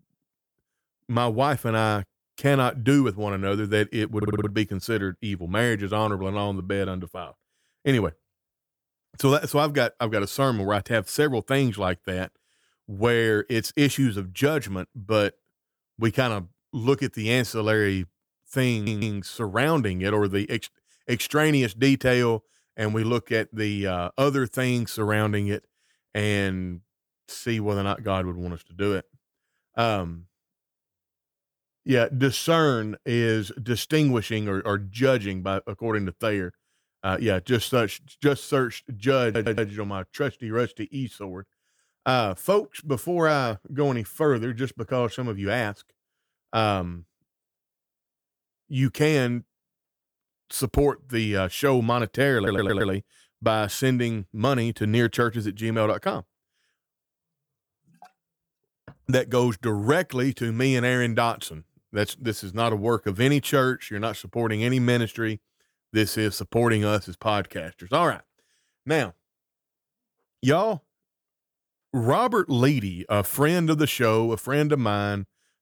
My wife and I cannot do with one another that it would be considered evil. Marriage is honorable and on the bed undefiled. Anyway, so that so I've got I've got a sermon where I have several things like that, where it's issues of judgment, but we kind of look at the ancillary things surrounding it or the ex, extraneous detail, and we look at the uh, other things surrounding it and see whether or not God would want us to do it. Um. Yeah, discern is distinguishing or, or judging by according to Thayer. Uh, yeah, just such search, just searched Judge on my trusty, rusty e sword. Uh, folks, before I go any further, just because some of you ask, um, you can support the uh, show monetarily by sending money to nearchurches at gmail.com. That goes directly to me and Aaron Dotson. That's this is not a work of any church. You're not supporting any ministry. This is supporting us as podcasters. All right. Now, y'all, Robert Leedy, a friend of the show, a friend of mine.